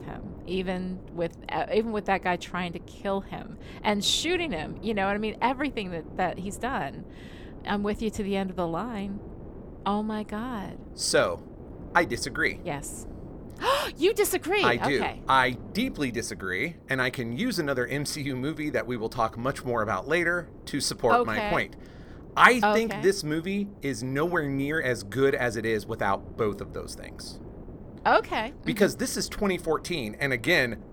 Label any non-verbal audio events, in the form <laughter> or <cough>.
him, even with uh, even with that guy trying to kill him and shooting him. You know what I mean? Everything that that he's done. I'm with you to the end of the line. Oh my god. So, I disagree. Yes. <gasps> you disagree. I okay. do. I deeply disagree, and I can use another MCU movie that we will talk much more about later to support okay. my point. I think okay. this movie is nowhere near as good as it is without both of those things. Okay. Mm-hmm. Because this is 2014 and again,